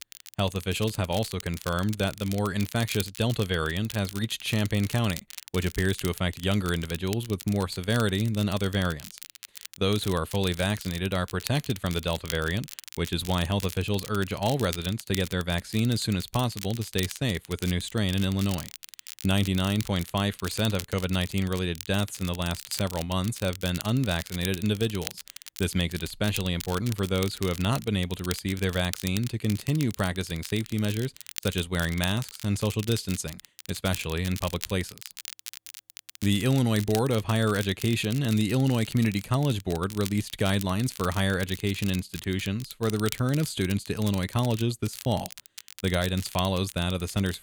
Health officials have also confirmed that the more infectious Delta variant has reached Champaign County, which appears to affect younger individuals with more severity than other variants. Those who are fully vaccinated are protected from the Delta variant, which is why health officials urge all residents to get their vaccine as soon as possible to stay safe with the new strain in Illinois. 99.5% of COVID 19 related deaths in the last several months have been unvaccinated individuals. This makes it especially important for those who have not been able to receive their vaccine to continue practicing safety measures such as wearing masks and social distancing, especially in public places. The Illinois Board of Higher Education and the Illinois Community College Board released guidelines for higher education institutions for the return of students to Illinois colleges this fall. The guidance follows that of the Centers